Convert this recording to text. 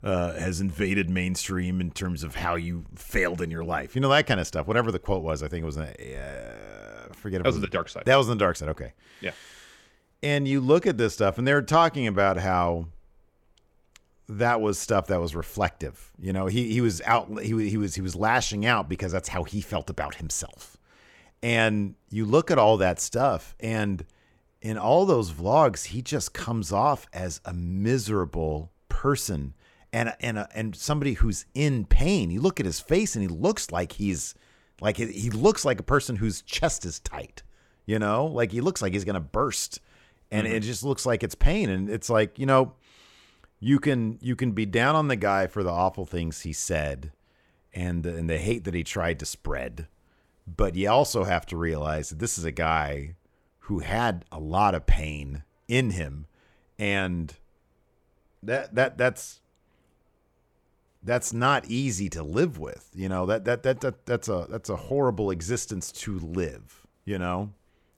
Uh, has invaded mainstream in terms of how you failed in your life, you know that kind of stuff. Whatever the quote was, I think it was a uh, forget. That was, it was the dark side. That was in the dark side. Okay, yeah. And you look at this stuff, and they're talking about how that was stuff that was reflective. You know, he he was out. He, he was he was lashing out because that's how he felt about himself. And you look at all that stuff, and in all those vlogs, he just comes off as a miserable person and and and somebody who's in pain you look at his face and he looks like he's like he looks like a person whose chest is tight you know like he looks like he's gonna burst and mm-hmm. it just looks like it's pain and it's like you know you can you can be down on the guy for the awful things he said and the, and the hate that he tried to spread but you also have to realize that this is a guy who had a lot of pain in him and that that that's that's not easy to live with you know that, that that that that's a that's a horrible existence to live you know